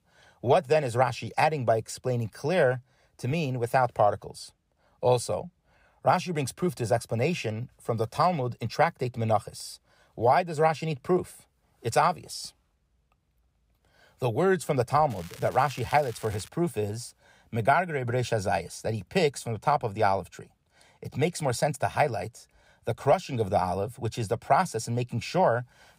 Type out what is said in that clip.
What then is Rashi adding by explaining clear to mean without particles? Also, Rashi brings proof to his explanation from the Talmud in Tractate Menachis. Why does Rashi need proof? It's obvious. The words from the Talmud that Rashi highlights for his proof is that he picks from the top of the olive tree. It makes more sense to highlight. The crushing of the olive, which is the process in making sure